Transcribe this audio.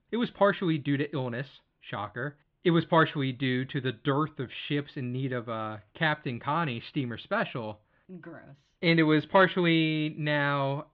It was partially due to illness, shocker. It was partially due to the dearth of ships in need of a uh, Captain Connie steamer special. Gross. And it was partially now